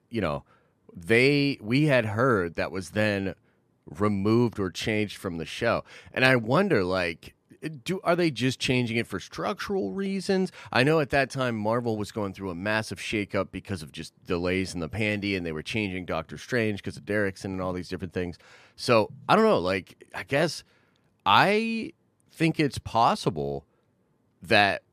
you know, they we had heard that was then removed or changed from the show. And I wonder, like, do are they just changing it for structural reasons? I know at that time Marvel was going through a massive shakeup because of just delays in the pandy, and they were changing Doctor Strange because of Derrickson and all these different things. So I don't know, like, I guess I think it's possible that